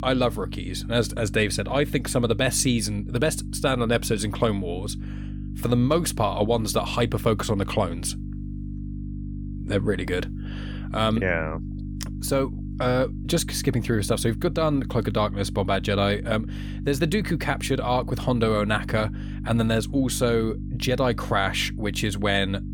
I love rookies. As, as Dave said, I think some of the best season, the best stand on episodes in Clone Wars, for the most part, are ones that hyper focus on the clones. They're really good. Um, yeah. So, uh, just skipping through stuff. So, we've got done Cloak of Darkness, Bombard Jedi. Um, there's the Dooku captured arc with Hondo and Onaka. And then there's also Jedi Crash, which is when